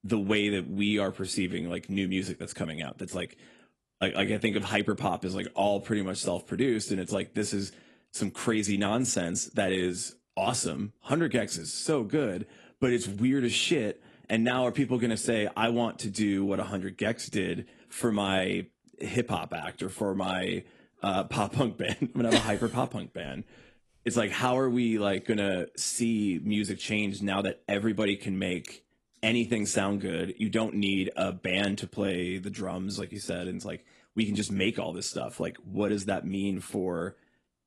the way that we are perceiving like new music that's coming out. That's like, like like I think of hyper pop as like all pretty much self-produced. And it's like this is some crazy nonsense that is awesome. Hundred gex is so good, but it's weird as shit. And now are people gonna say, I want to do what a hundred gex did for my hip hop act or for my uh pop punk band. I'm gonna have a hyper pop-punk band. It's like, how are we like gonna see music change now that everybody can make anything sound good you don't need a band to play the drums like you said and it's like we can just make all this stuff like what does that mean for